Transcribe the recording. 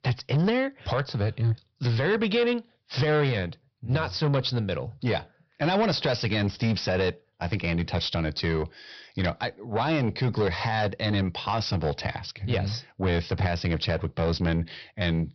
that's in there. Parts of it, yeah. The very beginning, very end, not so much in the middle. Yeah. And I want to stress again, Steve said it. I think Andy touched on it too, you know. I, Ryan Kugler had an impossible task. Yes, with the passing of Chadwick Boseman and